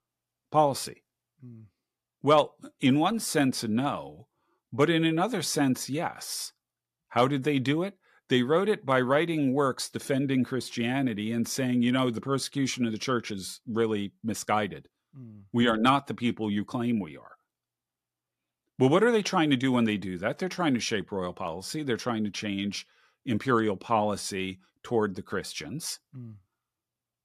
policy? Mm. Well, in one sense, no, but in another sense, yes. How did they do it? They wrote it by writing works defending Christianity and saying, you know, the persecution of the church is really misguided. We are not the people you claim we are. Well, what are they trying to do when they do that? They're trying to shape royal policy. They're trying to change imperial policy toward the Christians. Mm.